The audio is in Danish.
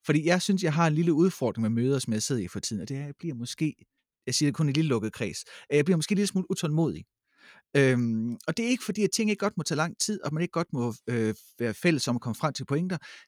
fordi jeg synes, jeg har en lille udfordring med møder, som jeg sidder i for tiden, og det er, at jeg bliver måske, jeg siger kun i lille lukket kreds, at jeg bliver måske lidt smule utålmodig. Øhm, og det er ikke fordi at ting ikke godt må tage lang tid og at man ikke godt må øh, være fælles om at komme frem til pointer